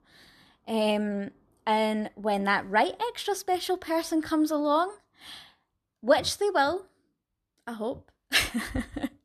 Um, and when that right extra special person comes along, which they will, I hope.